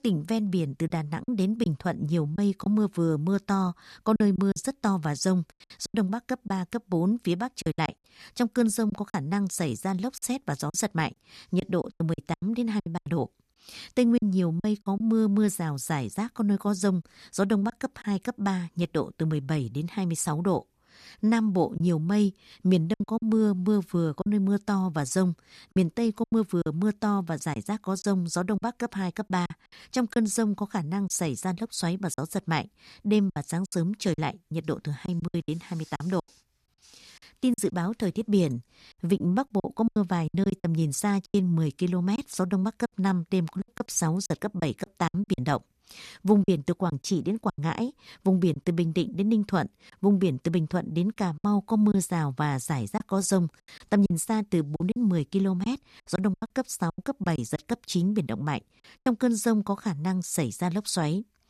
tỉnh ven biển từ Đà Nẵng đến Bình Thuận nhiều mây có mưa vừa, mưa to, có nơi mưa rất to và rông. Gió Đông Bắc cấp 3, cấp 4, phía Bắc trời lại. Trong cơn rông có khả năng xảy ra lốc xét và gió giật mạnh, nhiệt độ từ 18 đến 23 độ. Tây Nguyên nhiều mây có mưa, mưa rào, rải rác có nơi có rông. Gió Đông Bắc cấp 2, cấp 3, nhiệt độ từ 17 đến 26 độ. Nam Bộ nhiều mây, miền Đông có mưa, mưa vừa, có nơi mưa to và rông. Miền Tây có mưa vừa, mưa to và rải rác có rông, gió Đông Bắc cấp 2, cấp 3. Trong cơn rông có khả năng xảy ra lốc xoáy và gió giật mạnh. Đêm và sáng sớm trời lại, nhiệt độ từ 20 đến 28 độ. Tin dự báo thời tiết biển, vịnh Bắc Bộ có mưa vài nơi tầm nhìn xa trên 10 km, gió Đông Bắc cấp 5, đêm có lúc cấp 6, giật cấp 7, cấp 8, biển động. Vùng biển từ Quảng Trị đến Quảng Ngãi, vùng biển từ Bình Định đến Ninh Thuận, vùng biển từ Bình Thuận đến Cà Mau có mưa rào và rải rác có rông. Tầm nhìn xa từ 4 đến 10 km, gió Đông Bắc cấp 6, cấp 7, giật cấp 9, biển động mạnh. Trong cơn rông có khả năng xảy ra lốc xoáy